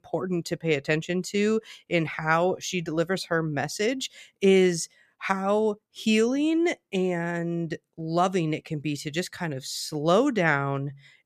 to pay attention to in how she delivers her message is. How healing and loving it can be to just kind of slow down